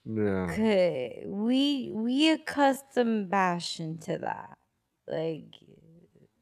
we we accustomed bashing to that like